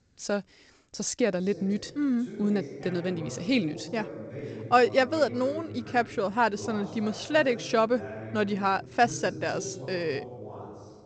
så, så, så sker der lidt nyt, mm-hmm. uden at det nødvendigvis er helt nyt. Ja. Og jeg ved, at nogen i Capture har det, sådan at de må slet ikke shoppe, når de har fastsat deres øh